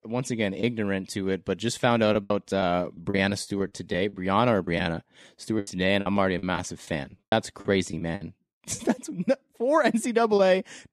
once again, ignorant to it, but just found out about, uh, Brianna Stewart today. Brianna or Brianna Stewart today. And I'm already a massive fan. That's crazy, man. That's four NCAA,